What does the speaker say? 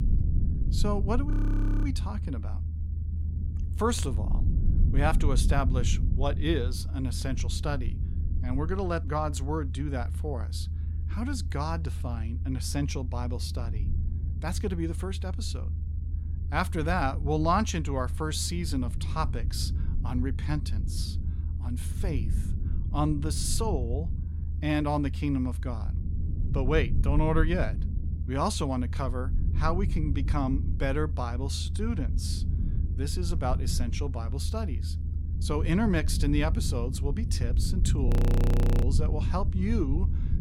So, what are we talking about? First of all, we have to establish what is an essential study, and we're going to let God's Word do that for us. How does God define an essential Bible study? That's going to be the first episode. After that, we'll launch into our first season of topics on repentance, on faith, on the soul. And on the kingdom of God. But wait, don't order yet. We also want to cover how we can become better Bible students. This is about essential Bible studies. So, intermixed in the episodes will be tips and tools that will help you